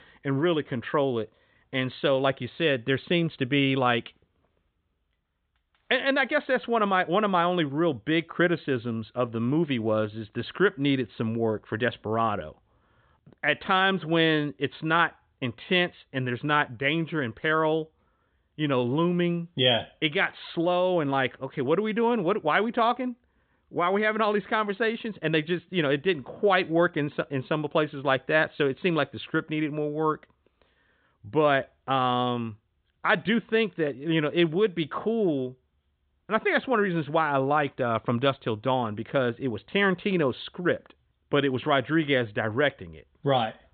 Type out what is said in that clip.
and really control it. And so, like you said, there seems to be like. And I guess that's one of my one of my only real big criticisms of the movie was is the script needed some work for Desperado. At times when it's not intense and there's not danger and peril, you know, looming. Yeah, it got slow and like, okay, what are we doing? What? Why are we talking? Why are we having all these conversations? And they just, you know, it didn't quite work in so, in some places like that. So it seemed like the script needed more work. But um I do think that you know it would be cool. And I think that's one of the reasons why I liked uh, From Dust Till Dawn, because it was Tarantino's script, but it was Rodriguez directing it. Right.